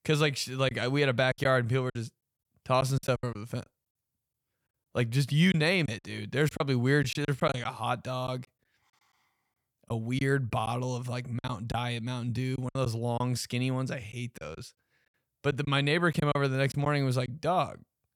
cause like she, like we had a backyard and people were just tossing stuff over the fence, like just you name it, dude. There's probably weird shit. There's probably like a hot dog, a weird bottle of like Mountain Diet Mountain Dew, one of those long skinny ones. I hate those. But the, my neighbor came over the next morning and was like, dog.